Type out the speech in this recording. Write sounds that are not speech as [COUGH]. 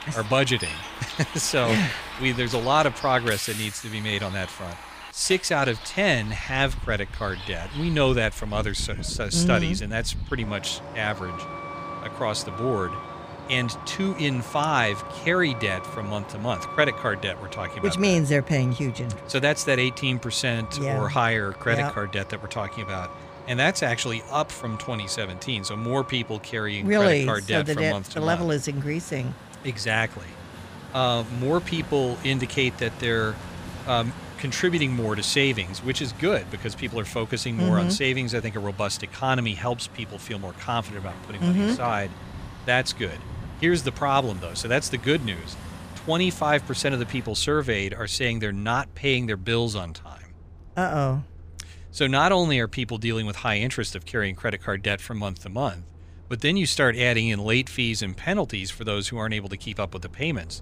are budgeting. [LAUGHS] so yeah. we, there's a lot of progress that needs to be made on that front. Six out of 10 have credit card debt. We know that from other so, so mm-hmm. studies, and that's pretty much average across the board. And two in five carry debt from month to month, credit card debt we're talking about. Which means that. they're paying huge interest. So that's that 18% yeah. or higher credit yeah. card debt that we're talking about. And that's actually up from 2017. So more people carrying really? credit card debt so from debt, month to month. The level month. is increasing. Exactly. Uh, more people indicate that they're um, contributing more to savings, which is good because people are focusing more mm-hmm. on savings. I think a robust economy helps people feel more confident about putting mm-hmm. money aside. That's good. Here's the problem, though. So that's the good news. Twenty-five percent of the people surveyed are saying they're not paying their bills on time. Uh oh. So not only are people dealing with high interest of carrying credit card debt from month to month, but then you start adding in late fees and penalties for those who aren't able to keep up with the payments;